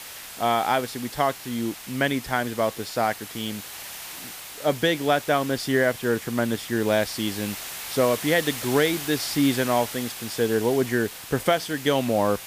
uh, obviously, we talked to you many times about this soccer team. A big letdown this year after a tremendous year last season. So, if you had to grade this season, all things considered, what would your professor Gilmore,